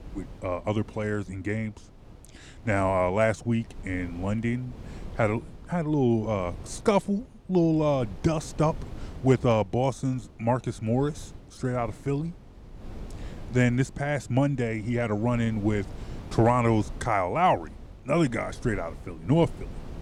with uh, other players in games. Now, uh, last week in London had a, had a little uh, scuffle, little uh, dust-up with uh, Boston's Marcus Morris, straight out of Philly. Then this past Monday, he had a run-in with. Toronto's Kyle Lowry, another guy straight out of Philly, North Philly.